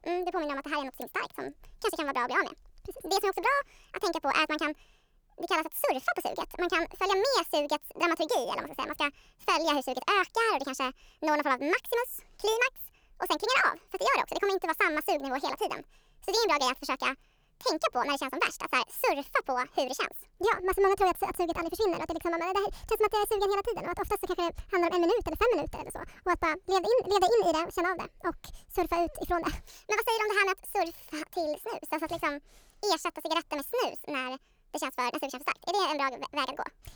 Mm, det påminner om att det här är något starkt som kanske kan vara bra att bli av med. Precis. Det som är också bra att tänka på är att man kan... Det kallas att surfa på suget. Man kan följa med sugets dramaturgi. Eller om man, ska säga. man ska följa hur suget ökar och det kanske når någon form av maximus, klimax och sen klingar det av, för att det gör det också. Det kommer inte vara samma sugnivå hela tiden. Så det är en bra grej att försöka tänka på när det känns som värst? Att så här surfa på hur det känns? Ja, alltså många tror ju att, su- att suget aldrig försvinner och att det, är liksom, det känns som att jag är sugen hela tiden och att oftast så kanske det handlar om en minut eller fem minuter eller så. Och att bara lev in, dig in i det, och känna av det och surfa ut ifrån det. Men vad säger du om det här med att surfa till snus? Alltså att liksom ersätta cigaretter med snus när det känns för, när suget känns för starkt. Är det en bra väg att gå?